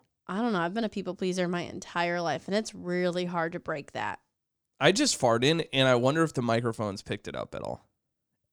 I don't know. I've been a people pleaser my entire life and it's really hard to break that. I just fart in and I wonder if the microphones picked it up at all.